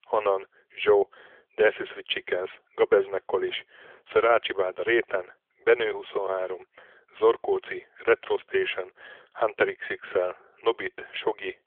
Hanan, Zsó, Delsis with is, Réten, Benő 23, Zorkóci, Retrostation, Hunter XXL, Nobit, Sogi,